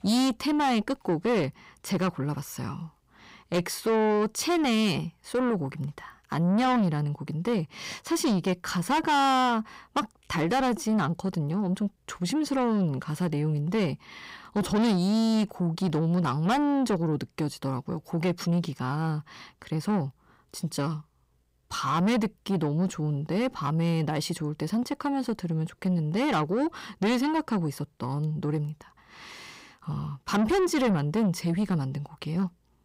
이 테마의 끝곡을 제가 골라봤어요. 엑소 첸의 솔로곡입니다. 안녕이라는 곡인데 사실 이게 가사가 막 달달하진 않거든요. 엄청 조심스러운 가사 내용인데, 어, 저는 이 곡이 너무 낭만적으로 느껴지더라고요. 곡의 분위기가. 그래서, 진짜, 밤에 듣기 너무 좋은데, 밤에 날씨 좋을 때 산책하면서 들으면 좋겠는데, 라고 늘 생각하고 있었던 노래입니다. 어, 반편지를 만든 재휘가 만든 곡이에요.